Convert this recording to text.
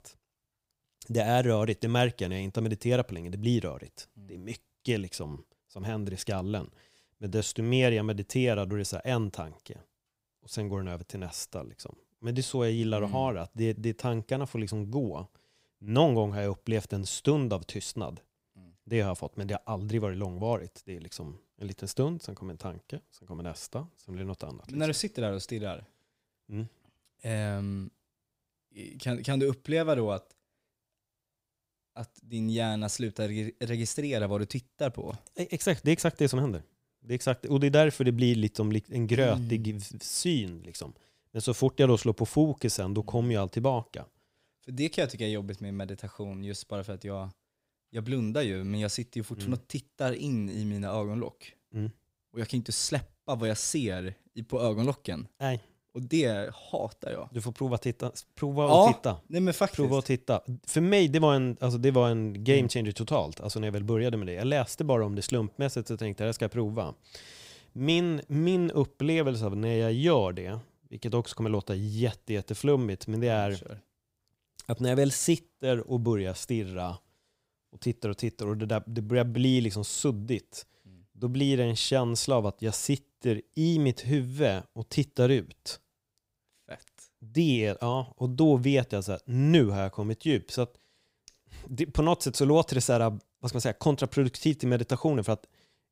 det är rörigt, det märker jag när jag inte mediterat på länge. Det blir rörigt. Mm. Det är mycket liksom som händer i skallen. Men desto mer jag mediterar då är det så här en tanke och sen går den över till nästa. Liksom. Men det är så jag gillar att mm. ha att det, det. Tankarna får liksom gå. Någon gång har jag upplevt en stund av tystnad. Mm. Det har jag fått, men det har aldrig varit långvarigt. Det är liksom en liten stund, sen kommer en tanke, sen kommer nästa, sen blir det något annat. Liksom. Men när du sitter där och stirrar, mm. ehm, kan, kan du uppleva då att att din hjärna slutar registrera vad du tittar på Exakt, det är exakt det som händer det är exakt, Och det är därför det blir som liksom en grötig mm. syn liksom Men så fort jag då slår på fokusen då mm. kommer jag allt tillbaka För det kan jag tycka är jobbigt med meditation, just bara för att jag Jag blundar ju men jag sitter ju fortfarande mm. och tittar in i mina ögonlock mm. Och jag kan inte släppa vad jag ser på ögonlocken Nej och det hatar jag Du får prova att titta Prova, ja. titta. Nej, men faktiskt. prova att titta För mig, det var en, alltså, en game changer mm. totalt Alltså när jag väl började med det Jag läste bara om det slumpmässigt och tänkte att jag ska prova min, min upplevelse av när jag gör det Vilket också kommer att låta jätte, jätteflummigt, Men det är Att när jag väl sitter och börjar stirra Och tittar och tittar och det, där, det börjar bli liksom suddigt mm. Då blir det en känsla av att jag sitter i mitt huvud och tittar ut det, ja, och då vet jag, så här, nu har jag kommit djup. Så att det, på något sätt så låter det så här, vad ska man säga, kontraproduktivt i meditationen, för att